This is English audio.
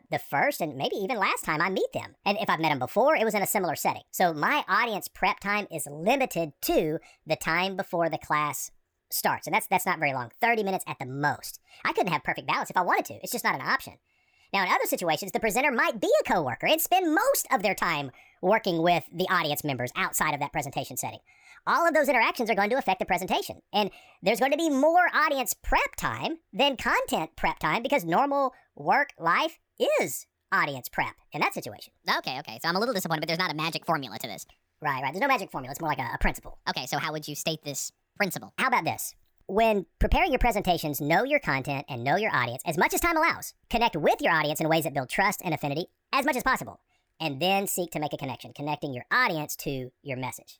the first and maybe even last time I meet them. And if I've met them before, it was in a similar setting. So my audience prep time is limited to the time before the class starts. And that's, that's not very long. 30 minutes at the most. I couldn't have perfect balance if I wanted to. It's just not an option. Now, in other situations, the presenter might be a co-worker and spend most of their time working with the audience members outside of that presentation setting. All of those interactions are going to affect the presentation. And there's going to be more audience prep time than content prep time because normal work life is audience prep in that situation. Okay, okay. So I'm a little disappointed, but there's not a magic formula to this. Right, right. There's no magic formula. It's more like a, a principle. Okay, so how would you state this principle? How about this? When. Preparing your presentations, know your content and know your audience as much as time allows. Connect with your audience in ways that build trust and affinity as much as possible. And then seek to make a connection, connecting your audience to your message.